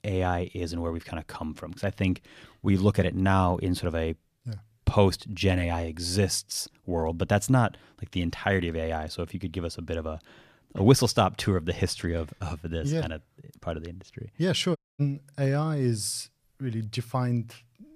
AI is and where we've kind of come from? Because I think we look at it now in sort of a yeah. post Gen AI exists world, but that's not like the entirety of AI. So if you could give us a bit of a, a whistle stop tour of the history of, of this yeah. kind of part of the industry, yeah, sure. And AI is really defined.